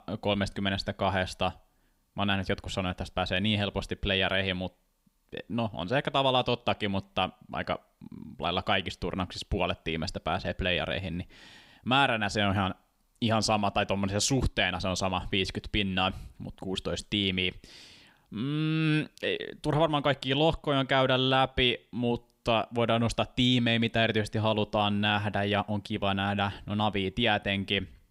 32. Mä näen, että jotkut sanoivat, että tästä pääsee niin helposti playereihin, mutta no on se ehkä tavallaan tottakin, mutta aika lailla kaikissa turnauksissa puolet tiimestä pääsee pleijareihin, niin määränä se on ihan, ihan sama, tai tuommoisen suhteena se on sama, 50 pinnaa, mutta 16 tiimii. Mm, ei, turha varmaan kaikkia lohkoja on käydä läpi, mutta voidaan nostaa tiimejä, mitä erityisesti halutaan nähdä, ja on kiva nähdä no Navi tietenkin.